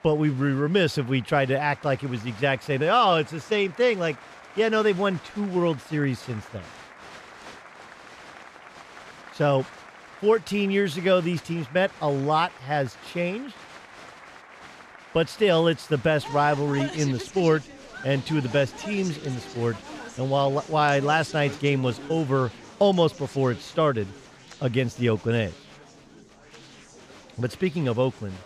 But we'd be remiss if we tried to act like it was the exact same thing. Like, oh, it's the same thing! Like, yeah, no, they've won two World Series since then. So, 14 years ago, these teams met. A lot has changed, but still, it's the best rivalry in the sport, and two of the best teams in the sport. And while, why last night's game was over almost before it started against the Oakland A's. But speaking of Oakland,